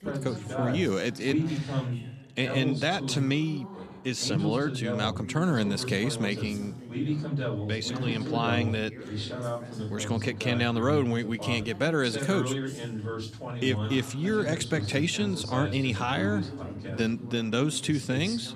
with the coach before you. It. it and that to me is similar to Malcolm Turner in this case, making basically implying that we're just going to kick Ken down the road and we, we can't get better as a coach. If if your expectations aren't any higher than, than those two things,